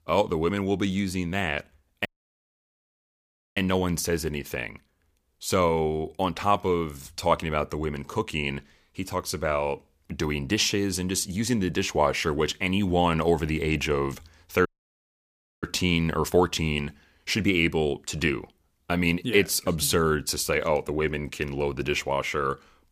oh the women will be using that and no one says anything so on top of talking about the women cooking he talks about doing dishes and just using the dishwasher which anyone over the age of 13 or 14 should be able to do i mean yeah. it's absurd to say oh the women can load the dishwasher